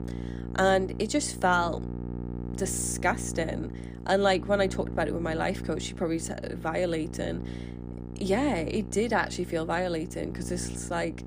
And it just felt disgusting. And like when I talked about it with my life coach, she probably said violating. Yeah, it did actually feel violating because it's like,